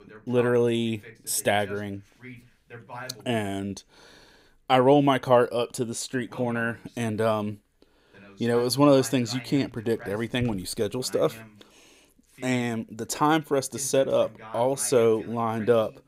literally staggering. And I roll my cart up to the street corner. And, um, you know, it was one of those things you can't predict everything when you schedule stuff. And the time for us to set up also lined up